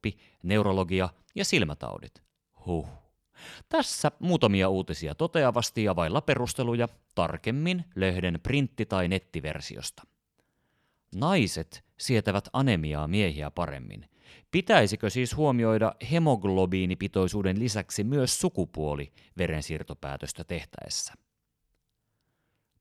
neurologia ja silmätaudit. Huh. Tässä muutamia uutisia toteavasti ja vailla perusteluja tarkemmin lehden printti- tai nettiversiosta. Naiset sietävät anemiaa miehiä paremmin. Pitäisikö siis huomioida hemoglobiinipitoisuuden lisäksi myös sukupuoli verensiirtopäätöstä tehtäessä?